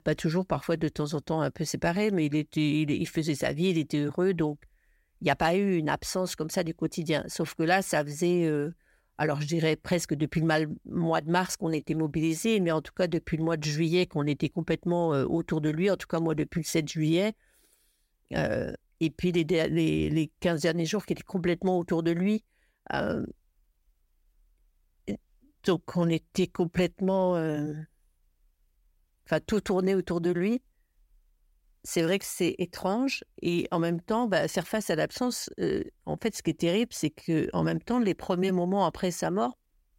pas toujours, parfois de temps en temps un peu séparés, mais il était il, il faisait sa vie, il était heureux. Donc, il n'y a pas eu une absence comme ça du quotidien. Sauf que là, ça faisait, euh, alors je dirais presque depuis le mal, mois de mars qu'on était mobilisés, mais en tout cas depuis le mois de juillet qu'on était complètement euh, autour de lui, en tout cas moi depuis le 7 juillet, euh, et puis les, déla- les, les 15 derniers jours qui étaient complètement autour de lui. Euh, donc on était complètement, enfin euh, tout tourné autour de lui. C'est vrai que c'est étrange et en même temps faire ben, face à l'absence. Euh, en fait, ce qui est terrible, c'est que en même temps, les premiers moments après sa mort,